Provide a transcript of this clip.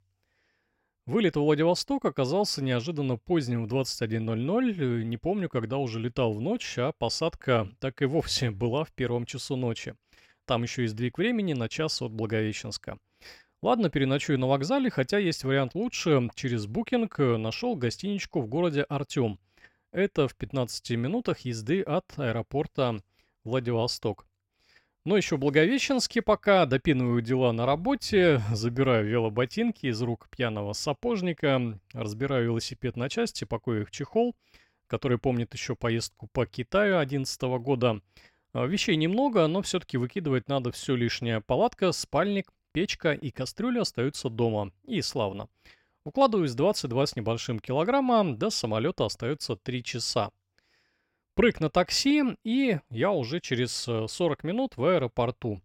Вылет в Владивосток оказался неожиданно поздним в 21.00. Не помню, когда уже летал в ночь, а посадка так и вовсе была в первом часу ночи. Там еще и сдвиг времени на час от Благовещенска. Ладно, переночую на вокзале, хотя есть вариант лучше. Через букинг нашел гостиничку в городе Артем. Это в 15 минутах езды от аэропорта Владивосток. Но еще благовещенский пока, допинываю дела на работе, забираю велоботинки из рук пьяного сапожника, разбираю велосипед на части, покою их чехол, который помнит еще поездку по Китаю 2011 года. Вещей немного, но все-таки выкидывать надо все лишнее. Палатка, спальник, печка и кастрюля остаются дома. И славно. Укладываюсь 22 с небольшим килограммом, до самолета остается 3 часа. Прыг на такси, и я уже через 40 минут в аэропорту.